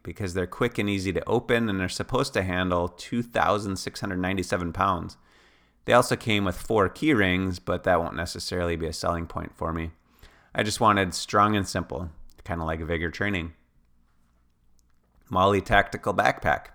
because they're quick and easy to open and they're supposed to handle 2,697 pounds. They also came with four key rings, but that won't necessarily be a selling point for me. I just wanted strong and simple, kind of like a vigor training. Molly Tactical Backpack.